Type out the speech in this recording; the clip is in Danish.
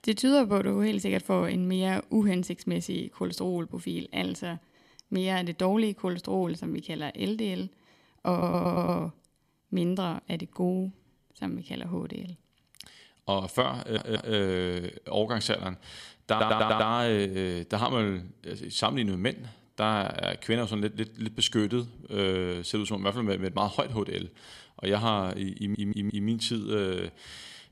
det tyder på, at du helt sikkert får en mere uhensigtsmæssig kolesterolprofil, altså mere af det dårlige kolesterol, som vi kalder LDL, og mindre af det gode, som vi kalder HDL og før øh, overgangsalderen, der, øh, der har man altså, sammenlignet med mænd, der er kvinder jo sådan lidt, lidt, lidt, beskyttet, øh, ser i hvert fald med, med et meget højt HDL. Og jeg har i, i min tid,